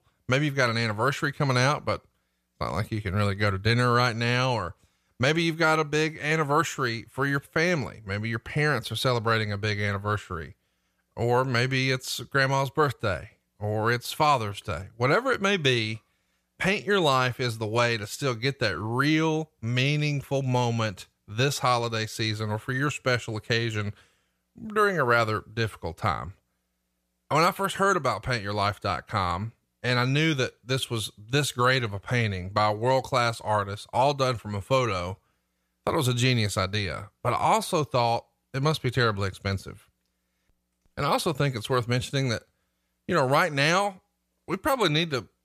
Maybe you've got an anniversary coming out, but it's not like you can really go to dinner right now or. Maybe you've got a big anniversary for your family. Maybe your parents are celebrating a big anniversary. Or maybe it's grandma's birthday or it's Father's Day. Whatever it may be, Paint Your Life is the way to still get that real, meaningful moment this holiday season or for your special occasion during a rather difficult time. When I first heard about paintyourlife.com, and i knew that this was this great of a painting by a world class artist all done from a photo I thought it was a genius idea but i also thought it must be terribly expensive and i also think it's worth mentioning that you know right now we probably need to